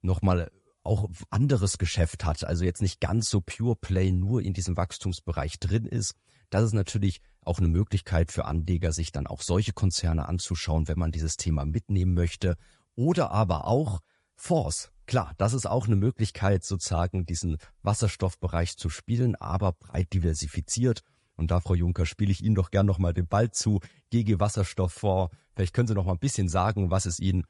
noch mal auch anderes Geschäft hat also jetzt nicht ganz so pure Play nur in diesem Wachstumsbereich drin ist das ist natürlich auch eine Möglichkeit für Anleger sich dann auch solche Konzerne anzuschauen, wenn man dieses Thema mitnehmen möchte oder aber auch Force, klar das ist auch eine Möglichkeit sozusagen diesen Wasserstoffbereich zu spielen, aber breit diversifiziert und da Frau Juncker spiele ich Ihnen doch gerne noch mal den Ball zu GG Wasserstoff vor vielleicht können Sie noch mal ein bisschen sagen was es Ihnen,